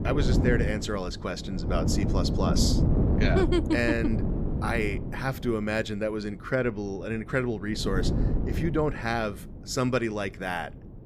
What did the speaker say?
I was just there to answer all his questions about C. Yeah. and. I have to imagine that was incredible—an incredible resource. If you don't have somebody like that,